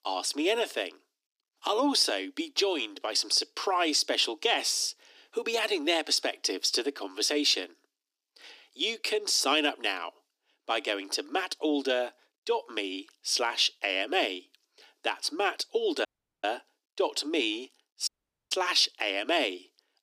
ask me anything. I'll also be joined by some surprise special guests who'll be adding their perspectives to the conversation. You can sign up now by going to slash ama That's mattolder.me/ama.